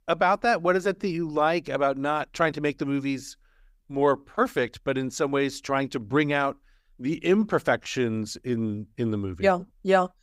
about that? What is it that you like about not trying to make the movies more perfect, but in some ways trying to bring out the imperfections in, in the movie yeah yeah